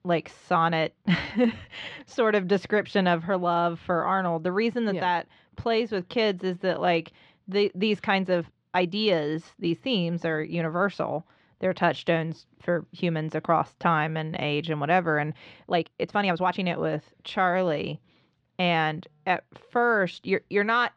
like, sonnet sort of description of her love for Arnold, the reason that yeah. that, that plays with kids is that, like, the, these kinds of ideas, these themes are universal. They're touchstones for humans across time and age and whatever. And, like, it's funny, I was watching it with Charlie, and at first, you're, you're not